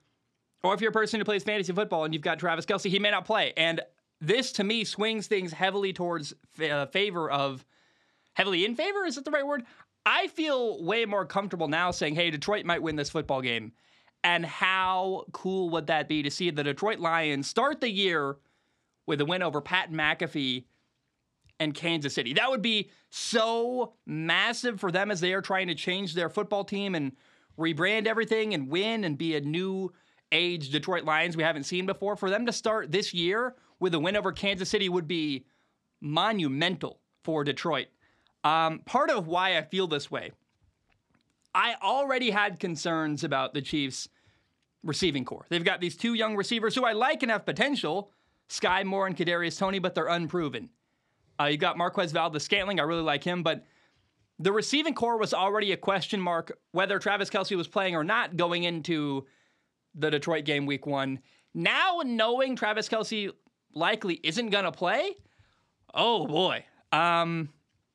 or if you're a person who plays fantasy football and you've got Travis Kelsey. He may not play. And this to me swings things heavily towards f- uh, favor of heavily in favor. Is that the right word? I feel way more comfortable now saying, hey, Detroit might win this football game. And how cool would that be to see the Detroit Lions start the year with a win over Pat McAfee? And Kansas City. That would be so massive for them as they are trying to change their football team and rebrand everything and win and be a new age Detroit Lions we haven't seen before. For them to start this year with a win over Kansas City would be monumental for Detroit. Um, part of why I feel this way, I already had concerns about the Chiefs receiving core. They've got these two young receivers who I like and have potential Sky Moore and Kadarius Tony, but they're unproven. Uh, you got Marquez Valdez Scantling. I really like him, but the receiving core was already a question mark whether Travis Kelsey was playing or not going into the Detroit game week one. Now knowing Travis Kelsey likely isn't going to play, oh boy! Um,